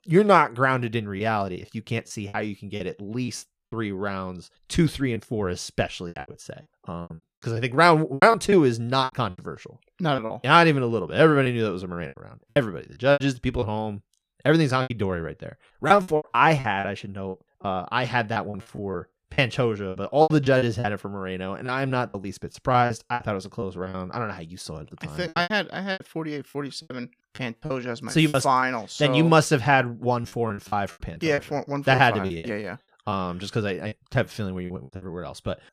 You're not grounded in reality if you can't see how you can get at least three rounds, two, three, and four. Especially, I would say, because um, I think round round two is not controversial, not at all, not even a little bit. Everybody knew that was a Moreno round. Everybody, the judges, the people at home, everything's honky dory right there. Round four, I had. I should note, uh, I had that one for. Pantoja, but all the judges had it for Moreno, and I'm not the least bit surprised. I thought it was a close round. I don't know how you saw it at the time. I, but... I had I had it forty eight, forty seven, Pantoja as my so you must, final. So... Then you must have had one, four, and five for Pantoja. Yeah, four, one four, That had five. to be it. Yeah, yeah. Um, because I, I have a feeling where you went with everywhere else. But